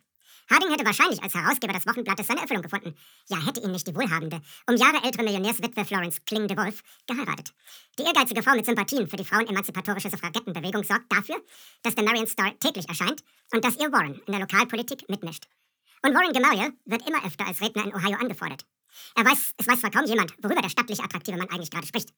Harding hätte wahrscheinlich als Herausgeber des Wochenblattes seine Erfüllung gefunden. Ja, hätte ihn nicht die wohlhabende, um Jahre ältere Millionärswitwe Florence Kling de Wolf geheiratet. Die ehrgeizige Frau mit Sympathien für die frauenemanzipatorische Suffragettenbewegung sorgt dafür, dass der Marion Star täglich erscheint und dass ihr Warren in der Lokalpolitik mitmischt. Und Warren Gamaliel wird immer öfter als Redner in Ohio angefordert. Er weiß, es weiß zwar kaum jemand, worüber der stattliche, attraktive Mann eigentlich gerade spricht.